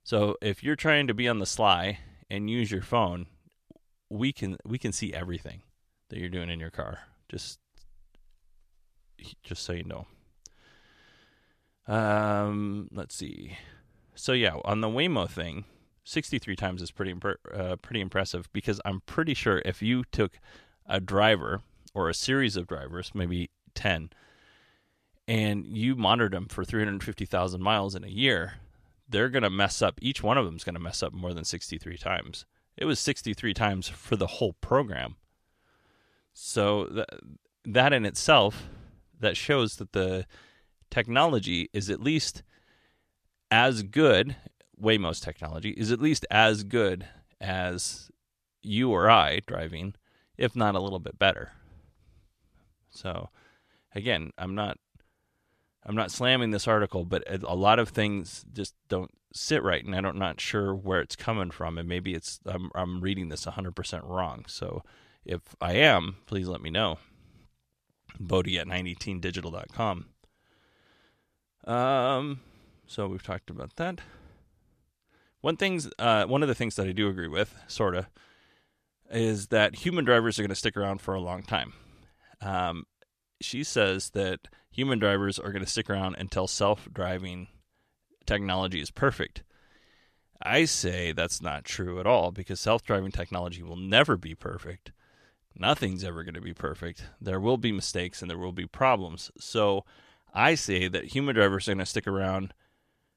So if you're trying to be on the sly and use your phone, we can we can see everything that you're doing in your car. Just just so you know. Um, let's see. So yeah, on the Waymo thing, sixty-three times is pretty uh, pretty impressive because I'm pretty sure if you took a driver or a series of drivers, maybe ten, and you monitored them for three hundred fifty thousand miles in a year they're going to mess up each one of them is going to mess up more than 63 times. It was 63 times for the whole program. So th- that in itself that shows that the technology is at least as good Waymo's technology is at least as good as you or I driving, if not a little bit better. So again, I'm not I'm not slamming this article, but a lot of things just don't sit right, and I don't not sure where it's coming from. And maybe it's I'm, I'm reading this hundred percent wrong. So if I am, please let me know. Bodie at dot digitalcom Um so we've talked about that. One thing's uh one of the things that I do agree with, sorta, is that human drivers are gonna stick around for a long time. Um she says that human drivers are going to stick around until self driving technology is perfect. I say that's not true at all because self driving technology will never be perfect. Nothing's ever going to be perfect. There will be mistakes and there will be problems. So I say that human drivers are going to stick around